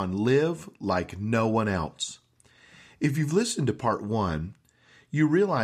live like no one else. If you've listened to part 1, you